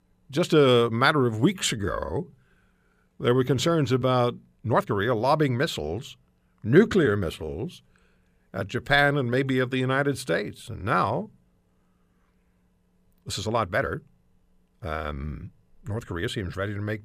Just a matter of weeks ago, there were concerns about North Korea lobbing missiles, nuclear missiles, at Japan and maybe at the United States. And now, this is a lot better. Um, North Korea seems ready to